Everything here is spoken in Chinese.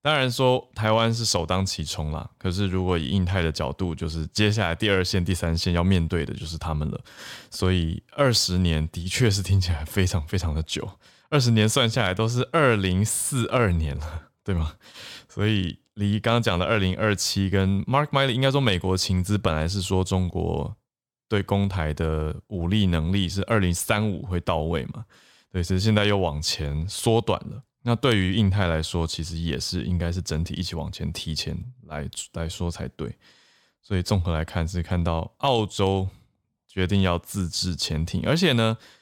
当然说台湾是首当其冲啦。可是如果以印太的角度，就是接下来第二线、第三线要面对的就是他们了。所以二十年的确是听起来非常非常的久，二十年算下来都是二零四二年了，对吗？所以离刚刚讲的二零二七跟 Mark m i l e y 应该说美国情资本来是说中国。对公台的武力能力是二零三五会到位嘛？对，其实现在又往前缩短了。那对于印太来说，其实也是应该是整体一起往前提前来来说才对。所以综合来看，是看到澳洲决定要自制潜艇，而且呢